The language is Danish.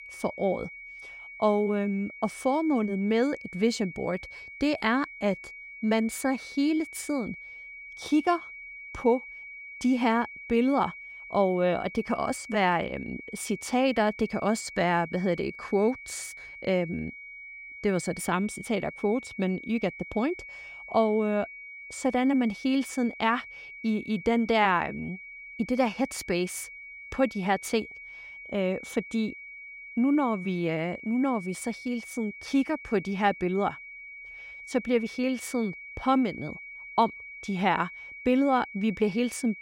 for året. Og, øhm, og formålet med et vision board, det er, at man så hele tiden kigger på de her billeder og, øh, og det kan også være øh, citater det kan også være hvad hedder det quotes øh, det var så det samme citater og quotes men you get the point og øh, sådan at man hele tiden er i i, den der, øh, i det der headspace på de her ting øh, fordi nu når vi, øh, nu når vi så hele tiden kigger på de her billeder så bliver vi hele tiden påmindet om de her billeder, vi bliver hele tiden